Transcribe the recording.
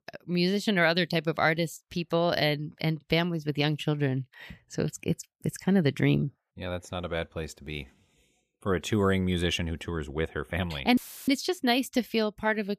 musician or other type of artist people and, and families with young children. So it's, it's, it's kind of the dream. Yeah, that's not a bad place to be for a touring musician who tours with her family. And it's just nice to feel part of a